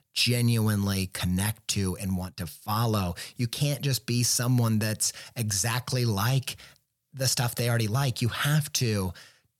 genuinely connect to and want to follow? You can't just be someone that's exactly like the stuff they already like. You have to